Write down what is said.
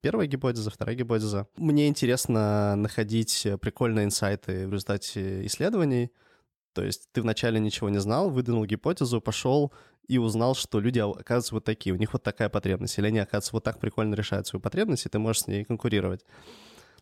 первая гипотеза, вторая гипотеза. Мне интересно находить прикольные инсайты в результате исследований. То есть ты вначале ничего не знал, выдвинул гипотезу, пошел и узнал, что люди оказываются вот такие, у них вот такая потребность, или они, оказывается, вот так прикольно решают свою потребность, и ты можешь с ней